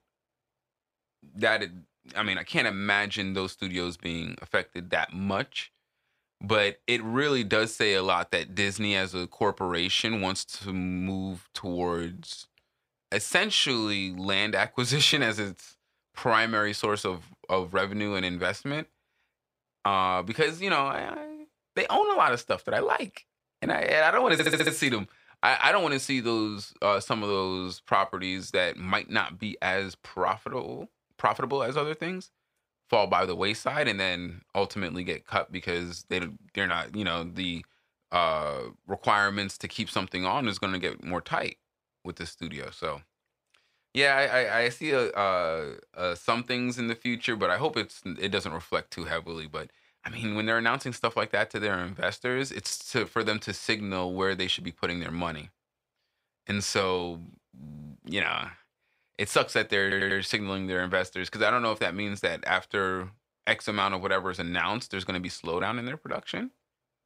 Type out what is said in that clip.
that it, I mean, I can't imagine those studios being affected that much, but it really does say a lot that Disney as a corporation wants to move towards Essentially, land acquisition as its primary source of, of revenue and investment uh, because you know I, I, they own a lot of stuff that I like and i, and I don't want to see them I, I don't want to see those uh, some of those properties that might not be as profitable profitable as other things fall by the wayside and then ultimately get cut because they they're not you know the uh, requirements to keep something on is going to get more tight with the studio so yeah i, I see a, a, a some things in the future but i hope it's it doesn't reflect too heavily but i mean when they're announcing stuff like that to their investors it's to, for them to signal where they should be putting their money and so you know it sucks that they're signaling their investors because i don't know if that means that after x amount of whatever is announced there's going to be slowdown in their production